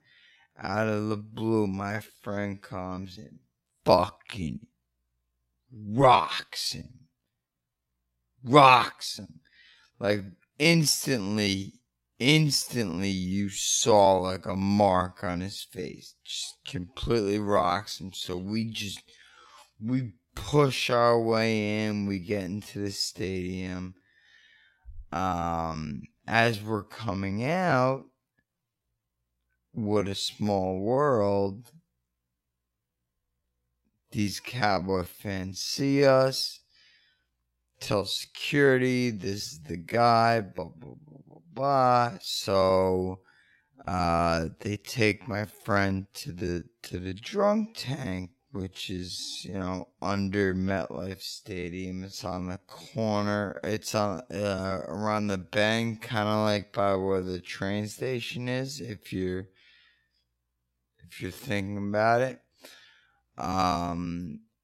Out of the blue, my friend comes and fucking rocks him. Rocks him. Like instantly, instantly, you saw like a mark on his face. Just completely rocks him. So we just we push our way in. We get into the stadium. Um, as we're coming out, what a small world! These cowboy fans see us, tell security this is the guy. Blah blah blah blah. blah, So uh, they take my friend to the to the drunk tank, which is you know under MetLife Stadium. It's on the corner. It's on uh, around the bend, kind of like by where the train station is. If you're if you're thinking about it, um,